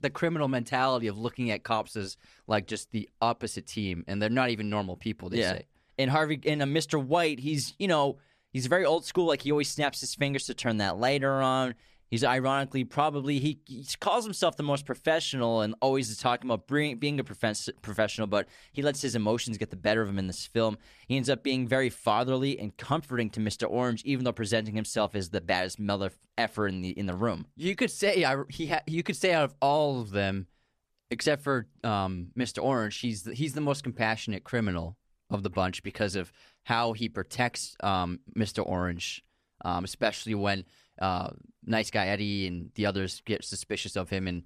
the criminal mentality of looking at cops as like just the opposite team, and they're not even normal people. they yeah. say. And Harvey, in a uh, Mr. White. He's you know he's very old school. Like he always snaps his fingers to turn that lighter on. He's ironically probably he, he calls himself the most professional and always is talking about bringing, being a professional, but he lets his emotions get the better of him in this film. He ends up being very fatherly and comforting to Mister Orange, even though presenting himself as the baddest meller effort in the in the room. You could say I, he ha, you could say out of all of them, except for Mister um, Orange, he's the, he's the most compassionate criminal of the bunch because of how he protects Mister um, Orange, um, especially when. Uh, nice guy eddie and the others get suspicious of him and